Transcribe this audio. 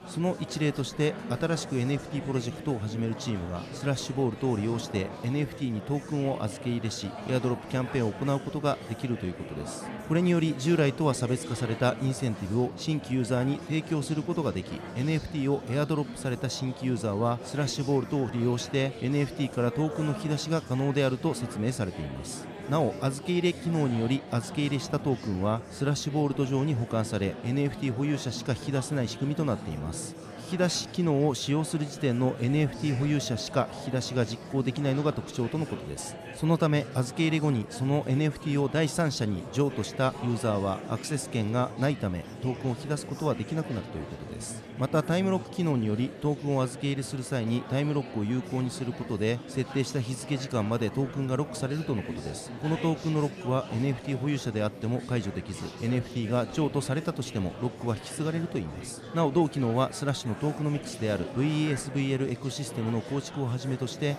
その一例として新しく nft プロジェクトを始めるチームがスラッシュボール等を利用して nft にトークンを預け入れしを行うことととがでできるということですこすれにより従来とは差別化されたインセンティブを新規ユーザーに提供することができ NFT をエアドロップされた新規ユーザーはスラッシュボールトを利用して NFT からトークンの引き出しが可能であると説明されていますなお預け入れ機能により預け入れしたトークンはスラッシュボールト上に保管され NFT 保有者しか引き出せない仕組みとなっています引き出し機能を使用する時点の NFT 保有者しか引き出しが実行できないのが特徴とのことですそのため預け入れ後にその NFT を第三者に譲渡したユーザーはアクセス権がないためトークンを引き出すことはできなくなるということですまたタイムロック機能によりトークンを預け入れする際にタイムロックを有効にすることで設定した日付時間までトークンがロックされるとのことですこのトークンのロックは NFT 保有者であっても解除できず NFT が譲渡されたとしてもロックは引き継がれるといいますなお同機能はスラッシュのトークのミックスである VESVL エコシステムの構築をはじめとして